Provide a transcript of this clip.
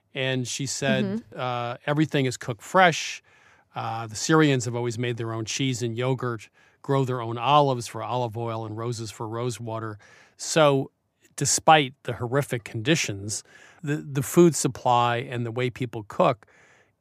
And she said, mm-hmm. uh, everything is cooked fresh. Uh, the Syrians have always made their own cheese and yogurt. Grow their own olives for olive oil and roses for rose water. So, despite the horrific conditions, the, the food supply and the way people cook